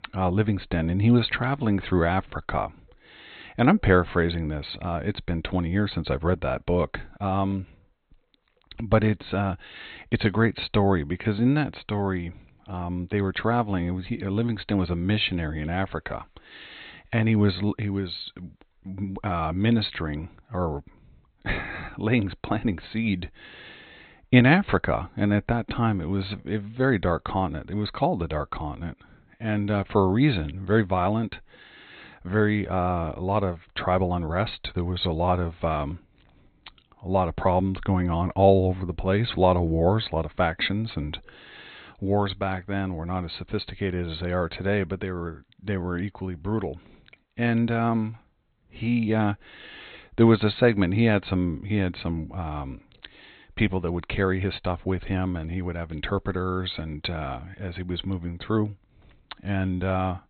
uh, livingston and he was traveling through africa And I'm paraphrasing this. Uh, It's been 20 years since I've read that book, Um, but it's uh, it's a great story because in that story, um, they were traveling. Livingston was a missionary in Africa, and he was he was uh, ministering or laying planting seed in Africa. And at that time, it was a very dark continent. It was called the Dark Continent, and uh, for a reason, very violent very uh a lot of tribal unrest there was a lot of um a lot of problems going on all over the place a lot of wars a lot of factions and wars back then were not as sophisticated as they are today but they were they were equally brutal and um he uh there was a segment he had some he had some um people that would carry his stuff with him and he would have interpreters and uh as he was moving through and uh